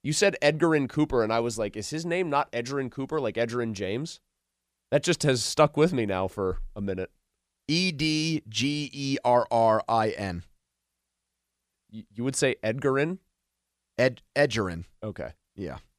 You said Edgarin Cooper, and I was like, is his name not Edgerin Cooper, like Edgerin James? That just has stuck with me now for a minute. E D G E R R I N. Y- you would say Edgarin? Ed Edgerin. Okay. Yeah.